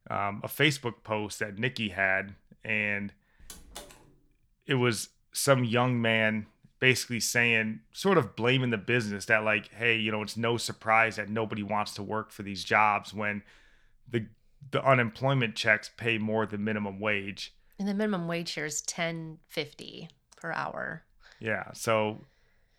um, a Facebook post that Nikki had, and it was some young man basically saying, sort of blaming the business that, like, hey, you know, it's no surprise that nobody wants to work for these jobs when the the unemployment checks pay more than minimum wage. And the minimum wage here is ten fifty per hour. Yeah, so